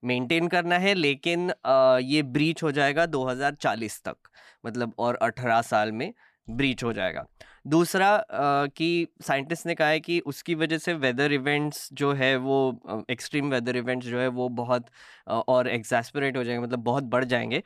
maintain करना है लेकिन आ, ये ब्रीच हो जाएगा 2040 तक मतलब और 18 साल में ब्रीच हो जाएगा दूसरा uh, कि साइंटिस्ट ने कहा है कि उसकी वजह से वेदर इवेंट्स जो है वो एक्सट्रीम वेदर इवेंट्स जो है वो बहुत uh, और एक्सास्परेट हो जाएंगे मतलब बहुत बढ़ जाएंगे